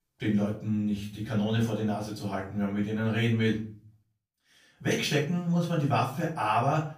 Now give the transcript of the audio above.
den Leuten nicht die Kanone vor die Nase zu halten, wenn man mit ihnen reden will. Wegstecken muss man die Waffe, aber